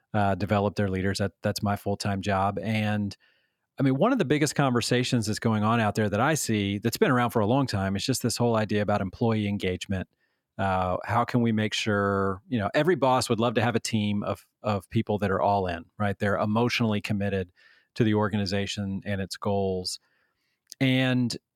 uh, develop their leaders—that that's my full-time job. And I mean, one of the biggest conversations that's going on out there that I see—that's been around for a long time—is just this whole idea about employee engagement. Uh, how can we make sure, you know, every boss would love to have a team of of people that are all in, right? They're emotionally committed to the organization and its goals, and